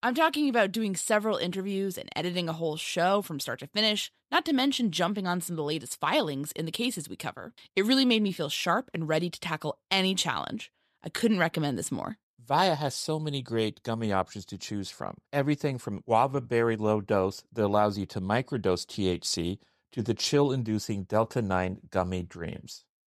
I’m talking about doing several interviews and editing a whole show from start to finish, not to mention jumping on some of the latest filings in the cases we cover. It really made me feel sharp and ready to tackle any challenge. I couldn't recommend this more. VIA has so many great gummy options to choose from. Everything from guava berry low dose that allows you to microdose THC to the chill inducing Delta 9 gummy dreams.